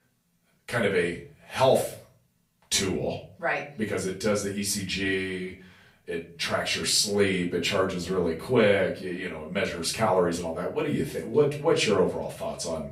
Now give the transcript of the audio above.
kind of a health tool, right? Because it does the ECG, it tracks your sleep, it charges really quick. You know, it measures calories and all that. What do you think? What, what's your overall thoughts on